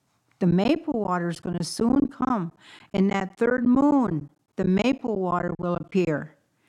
the maple water is going to soon come. In that third moon, the maple water will appear.